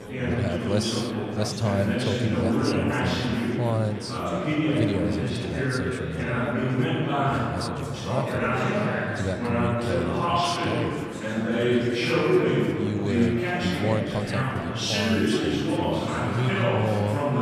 You would have less, less time talking about the same things with clients because video isn't just about social media and you know messaging or marketing. It's about communicating at scale. You would be more in contact with your clients. They would feel like they knew you more.